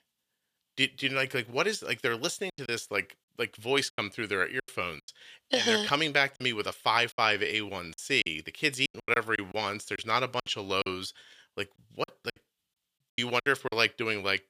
do, do you like like what is like they're listening to this like like voice come through their earphones, and uh-huh. they're coming back to me with a five five a one c. The kids eating whatever he wants. There's not a bunch of lows. Like what? Like do you wonder if we're like doing like